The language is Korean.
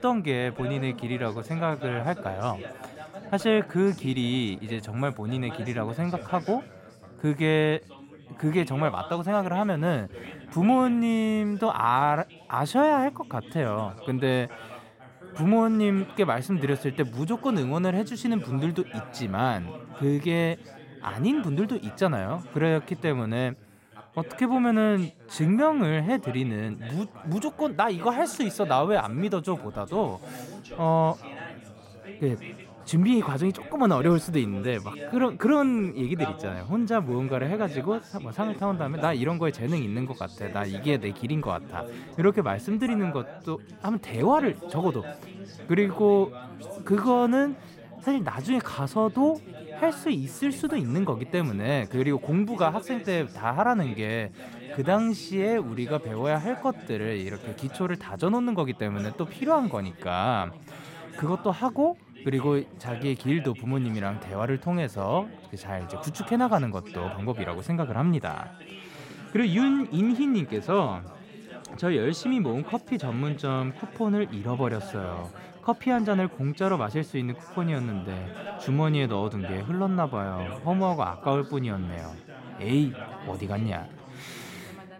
게 본인의 길이라고 생각을 할까요? 사실, 그 길이 이제 정말 본인의 길이라고 생각하고, 그게, 그게 정말 맞다고 생각을 하면은, 부모님도 아, 셔야할것 같아요. 근데, 부모님께 말씀드렸을 때, 무조건 응원을 해주시는 분들도 있지만, 그게 아닌 분들도 있잖아요. 그렇기 때문에, 어떻게 보면은, 증명을 해드리는, 무, 무조건, 나 이거 할수 있어, 나왜안 믿어줘 보다도, 어, 그, 준비 과정이 조금은 어려울 수도 있는데, 막, 그런, 그런 얘기들 있잖아요. 혼자 무언가를 해가지고, 사, 뭐 상을 타온 다음에, 나 이런 거에 재능 있는 것 같아. 나 이게 내 길인 것 같아. 이렇게 말씀드리는 것도, 하면 대화를 적어도. 그리고, 그거는, 사실 나중에 가서도 할수 있을 수도 있는 거기 때문에, 그리고 공부가 학생 때다 하라는 게, 그 당시에 우리가 배워야 할 것들을 이렇게 기초를 다져놓는 거기 때문에 또 필요한 거니까, 그것도 하고, 그리고 자기의 길도 부모님이랑 대화를 통해서 잘 이제 구축해나가는 것도 방법이라고 생각을 합니다 그리고 윤인희님께서 저 열심히 모은 커피 전문점 쿠폰을 잃어버렸어요 커피 한 잔을 공짜로 마실 수 있는 쿠폰이었는데 주머니에 넣어둔 게 흘렀나 봐요 허무하고 아까울 뿐이었네요 에이 어디 갔냐